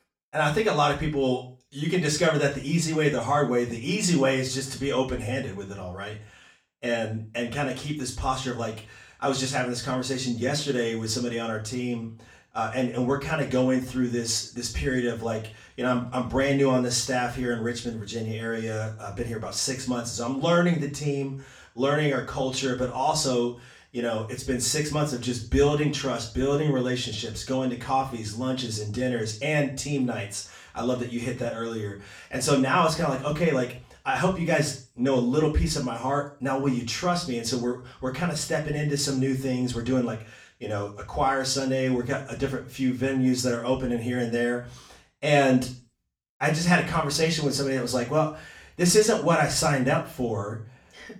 And I think a lot of people you can discover that the easy way, the hard way, the easy way is just to be open-handed with it all, right? And and kind of keep this posture of like I was just having this conversation yesterday with somebody on our team uh, and and we're kind of going through this this period of like you know I'm I'm brand new on this staff here in Richmond Virginia area I've been here about six months so I'm learning the team, learning our culture but also. You know, it's been six months of just building trust, building relationships, going to coffees, lunches, and dinners and team nights. I love that you hit that earlier. And so now it's kind of like, okay, like I hope you guys know a little piece of my heart. Now will you trust me? And so we're we're kind of stepping into some new things. We're doing like, you know, a choir Sunday. We've got a different few venues that are open in here and there. And I just had a conversation with somebody that was like, Well, this isn't what I signed up for.